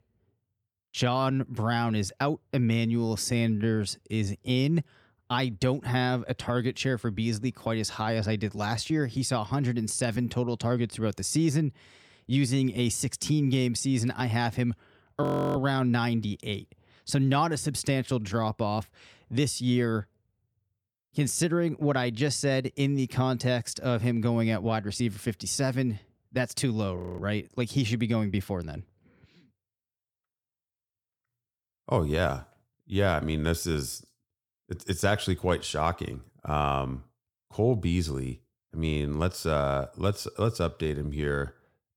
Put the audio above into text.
John Brown is out. Emmanuel Sanders is in. I don't have a target share for Beasley quite as high as I did last year. He saw 107 total targets throughout the season. Using a 16 game season, I have him around 98. So not a substantial drop off this year. Considering what I just said in the context of him going at wide receiver 57, that's too low, right? Like he should be going before then. Oh yeah. Yeah, I mean this is it's, it's actually quite shocking. Um Cole Beasley, I mean, let's uh let's let's update him here